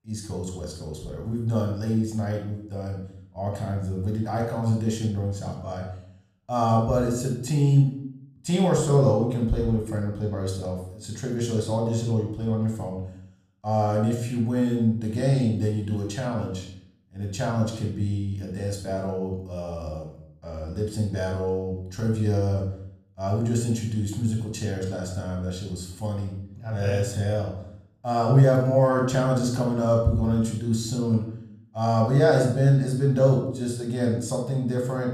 east coast west coast whatever we've done ladies night we've done all kinds of we did icons edition during south by uh, but it's a team team or solo we can play with a friend or play by yourself it's a trivia show it's all digital you play it on your phone uh, and if you win the game then you do a challenge and the challenge could be a dance battle, a uh, uh, lip sync battle, trivia. Uh, we just introduced musical chairs last time. That shit was funny I as bet. hell. Uh, we have more challenges coming up. We're gonna introduce soon. Uh, but yeah, it's been it's been dope. Just again, something different.